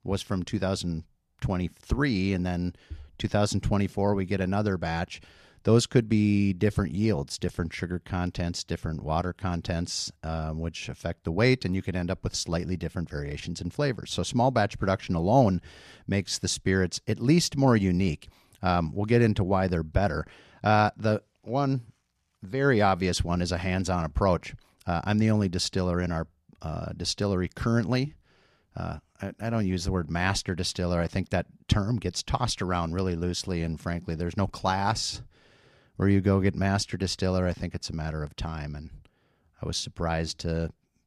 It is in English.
was from 2023 and then 2024 we get another batch those could be different yields, different sugar contents, different water contents, um, which affect the weight, and you could end up with slightly different variations in flavors. So, small batch production alone makes the spirits at least more unique. Um, we'll get into why they're better. Uh, the one very obvious one is a hands on approach. Uh, I'm the only distiller in our uh, distillery currently. Uh, I, I don't use the word master distiller, I think that term gets tossed around really loosely, and frankly, there's no class where you go get master distiller i think it's a matter of time and i was surprised to